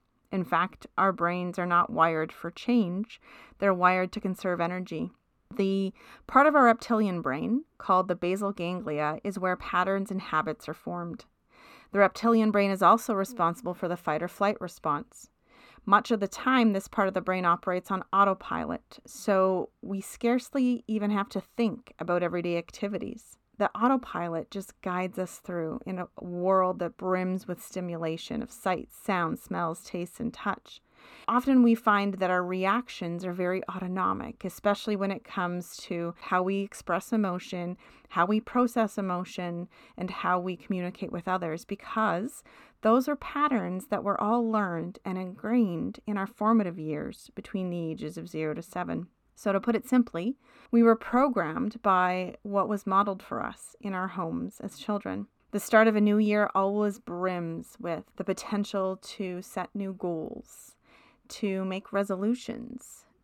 In fact, our brains are not wired for change, they're wired to conserve energy. The part of our reptilian brain, called the basal ganglia, is where patterns and habits are formed. The reptilian brain is also responsible for the fight or flight response. Much of the time, this part of the brain operates on autopilot, so we scarcely even have to think about everyday activities the autopilot just guides us through in a world that brims with stimulation of sight, sound, smells, tastes and touch. Often we find that our reactions are very autonomic, especially when it comes to how we express emotion, how we process emotion and how we communicate with others because those are patterns that were all learned and ingrained in our formative years between the ages of 0 to 7. So, to put it simply, we were programmed by what was modeled for us in our homes as children. The start of a new year always brims with the potential to set new goals, to make resolutions,